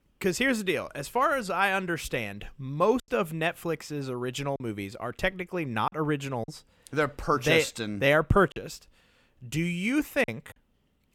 because here's the deal as far as i understand most of netflix's original movies are technically not originals they're purchased they, and they are purchased do you think